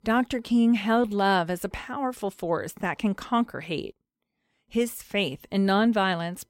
Dr. King held love as a powerful force that can conquer hate. His faith in nonviolence